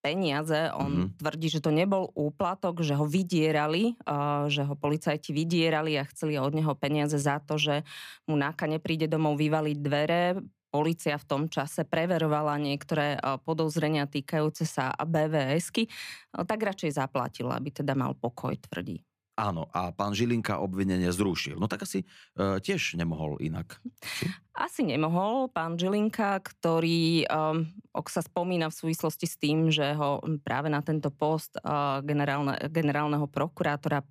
peniaze. On mm-hmm. tvrdí, že to nebol úplatok, že ho vydierali, že ho policajti vydierali a chceli od neho peniaze za to, že mu náka nepríde domov vyvaliť dvere. Polícia v tom čase preverovala niektoré podozrenia týkajúce sa BVS-ky, tak radšej zaplatila, aby teda mal pokoj, tvrdí. Áno, a pán Žilinka obvinenie zrušil. No tak asi e, tiež nemohol inak. Asi nemohol pán Žilinka, ktorý um, ok sa spomína v súvislosti s tým, že ho práve na tento post uh, generálne, generálneho prokurátora